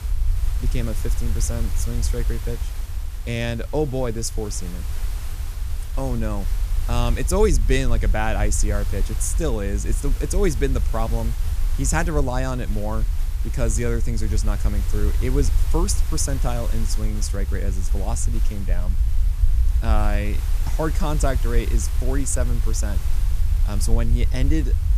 became a 15% swing strike rate pitch. And oh boy, this four seamer. Oh no. Um, it's always been like a bad ICR pitch. It still is. It's the it's always been the problem. He's had to rely on it more because the other things are just not coming through. It was first percentile in swinging strike rate as his velocity came down. Uh, hard contact rate is 47%. Um, so when he ended